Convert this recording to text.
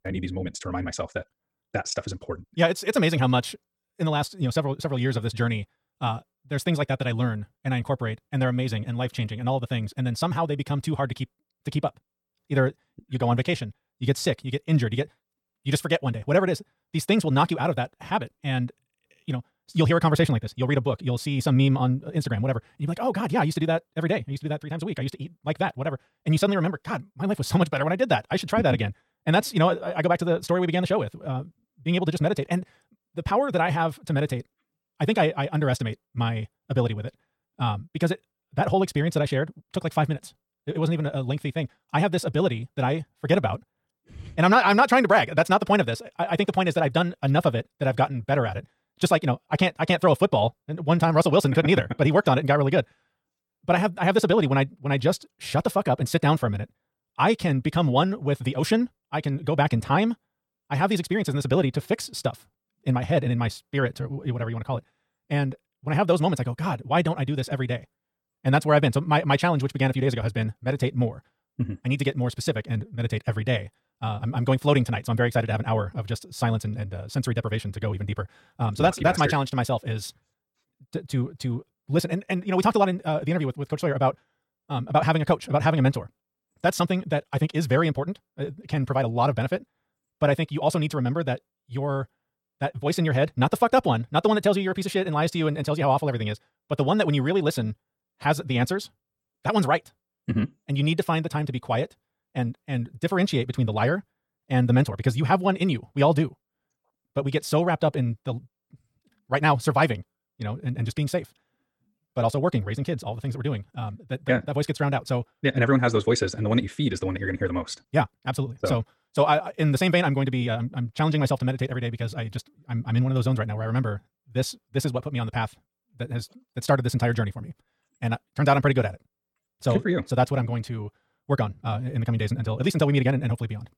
I need these moments to remind myself that that stuff is important yeah it's it's amazing how much in the last you know several several years of this journey uh there's things like that that I learn and I incorporate and they're amazing and life-changing and all of the things and then somehow they become too hard to keep, to keep up either you go on vacation you get sick you get injured you get you just forget one day whatever it is these things will knock you out of that habit and you know you'll hear a conversation like this you'll read a book you'll see some meme on instagram whatever and you'll be like oh god yeah i used to do that every day i used to do that three times a week i used to eat like that whatever and you suddenly remember god my life was so much better when i did that i should try mm-hmm. that again and that's you know I, I go back to the story we began the show with uh, being able to just meditate and the power that i have to meditate i think i, I underestimate my ability with it um, because it that whole experience that i shared took like five minutes it wasn't even a lengthy thing i have this ability that i forget about and i'm not i'm not trying to brag that's not the point of this I, I think the point is that i've done enough of it that i've gotten better at it just like you know i can't i can't throw a football and one time russell wilson couldn't either but he worked on it and got really good but i have i have this ability when i when i just shut the fuck up and sit down for a minute i can become one with the ocean i can go back in time i have these experiences and this ability to fix stuff in my head and in my spirit or whatever you want to call it and when i have those moments i go god why don't i do this every day and that's where i've been so my, my challenge which began a few days ago has been meditate more mm-hmm. i need to get more specific and meditate every day uh, I'm I'm going floating tonight, so I'm very excited to have an hour of just silence and and uh, sensory deprivation to go even deeper. Um, so You're that's that's bastard. my challenge to myself is to to to listen and and you know we talked a lot in uh, the interview with, with Coach Sawyer about um, about having a coach about having a mentor. That's something that I think is very important. It can provide a lot of benefit, but I think you also need to remember that. Your that voice in your head, not the fucked up one, not the one that tells you you're a piece of shit and lies to you and, and tells you how awful everything is, but the one that, when you really listen, has the answers. That one's right, mm-hmm. and you need to find the time to be quiet and and differentiate between the liar and the mentor because you have one in you. We all do, but we get so wrapped up in the right now surviving you know and and just being safe but also working raising kids all the things that we're doing um that that, yeah. that voice gets drowned out so yeah and everyone has those voices and the one that you feed is the one that you're going to hear the most yeah absolutely so so, so I, I in the same vein i'm going to be uh, i'm i'm challenging myself to meditate every day because i just i'm i'm in one of those zones right now where i remember this this is what put me on the path that has that started this entire journey for me, and that turns out I'm pretty good at it. So good for you. So that's what I'm going to work on uh, in the coming days until at least until we meet again, and, and hopefully beyond.